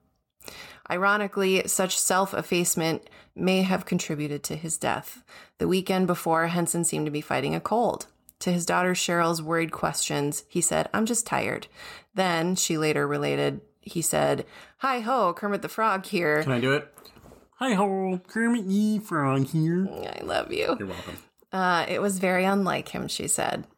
Ironically, such self effacement may have contributed to his death. The weekend before, Henson seemed to be fighting a cold. To his daughter Cheryl's worried questions, he said, I'm just tired. Then, she later related, he said, Hi ho, Kermit the Frog here. Can I do it? Hi ho, Kermit the Frog here. I love you. You're welcome. Uh, it was very unlike him, she said.